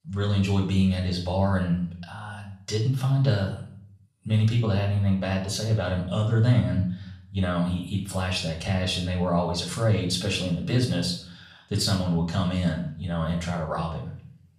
really enjoyed being at his bar. And uh, didn't find uh, many people that had anything bad to say about him, other than you know he, he'd flash that cash, and they were always afraid, especially in the business, that someone would come in, you know, and try to rob him.